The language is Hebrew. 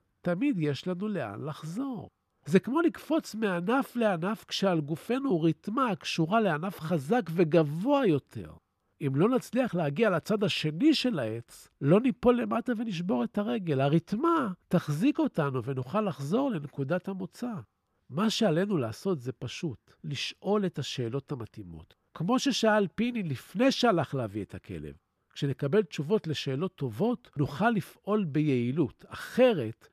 תמיד יש לנו לאן לחזור. זה כמו לקפוץ מענף לענף כשעל גופנו ריתמה הקשורה לענף חזק וגבוה יותר. אם לא נצליח להגיע לצד השני של העץ, לא ניפול למטה ונשבור את הרגל. הריתמה תחזיק אותנו ונוכל לחזור לנקודת המוצא. מה שעלינו לעשות זה פשוט, לשאול את השאלות המתאימות. כמו ששאל פיני לפני שהלך להביא את הכלב, כשנקבל תשובות לשאלות טובות, נוכל לפעול ביעילות. אחרת,